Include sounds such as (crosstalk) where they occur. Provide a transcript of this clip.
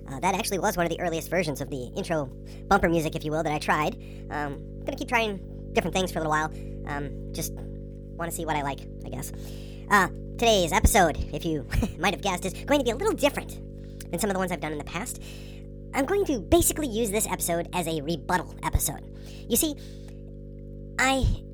that actually was one of the earliest versions of the intro bumper music, if you will, that I tried. Um, I'm going to keep trying different things for a little while. um Just want to see what I like, I guess. Uh today's episode, if you (laughs) might have guessed, is going to be a little different than some of the ones I've done in the past. I'm going to basically use this episode as a rebuttal episode. You see, I